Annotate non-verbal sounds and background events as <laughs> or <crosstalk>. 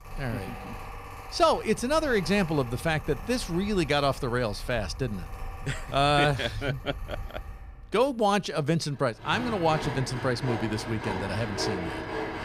all right <laughs> so it's another example of the fact that this really got off the rails fast didn't it uh, yeah. <laughs> go watch a Vincent Price I'm going to watch a Vincent Price movie this weekend That I haven't seen yet